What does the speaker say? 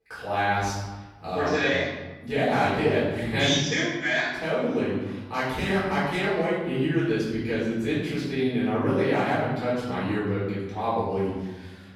class. Uh, for today? Yeah, I did. Man. Me too, man. Totally. I can't, I can't wait to hear this because it's interesting, and I really, I haven't touched my yearbook in probably,